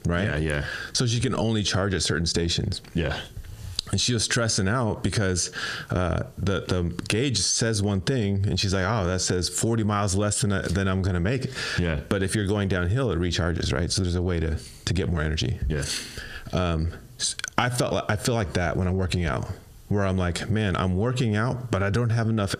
right? Yeah, yeah, So she can only charge at certain stations. Yeah, and she was stressing out because uh, the the gauge says one thing, and she's like, "Oh, that says forty miles less than I, than I'm gonna make." Yeah. But if you're going downhill, it recharges, right? So there's a way to to get more energy. Yeah. Um, I felt like, I feel like that when I'm working out, where I'm like, man, I'm working out, but I don't have enough